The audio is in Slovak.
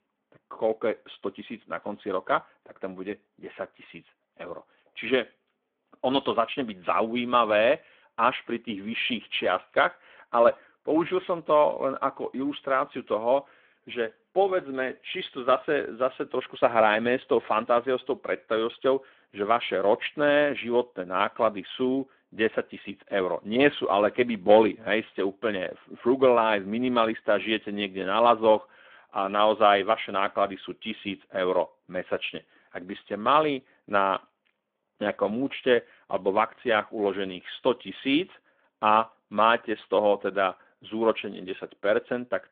tak koľko je 100 tisíc na konci roka, tak tam bude 10 tisíc eur. Čiže ono to začne byť zaujímavé až pri tých vyšších čiastkách, ale použil som to len ako ilustráciu toho, že povedzme, čisto zase, zase trošku sa hrajme s tou fantáziou, s tou predstavosťou, že vaše ročné životné náklady sú 10 tisíc eur. Nie sú, ale keby boli, hej, ste úplne frugal life, minimalista, žijete niekde na lazoch a naozaj vaše náklady sú tisíc eur mesačne. Ak by ste mali na nejakom účte alebo v akciách uložených 100 000 a máte z toho teda zúročenie 10 tak